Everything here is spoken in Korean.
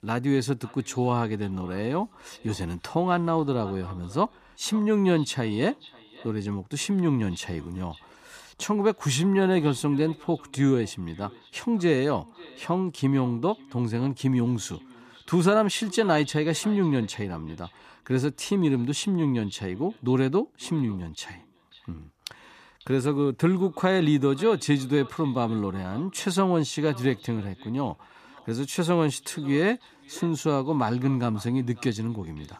라디오에서 듣고 좋아하게 된 노래예요. 요새는 통안 나오더라고요. 하면서 16년 차이의 노래 제목도 16년 차이군요. 1990년에 결성된 포크 듀오입니다. 형제예요. 형 김용덕, 동생은 김용수. 두 사람 실제 나이 차이가 16년 차이납니다. 그래서 팀 이름도 16년 차이고 노래도 16년 차이. 음. 그래서 그, 들국화의 리더죠. 제주도의 푸른 밤을 노래한 최성원 씨가 디렉팅을 했군요. 그래서 최성원 씨 특유의 순수하고 맑은 감성이 느껴지는 곡입니다.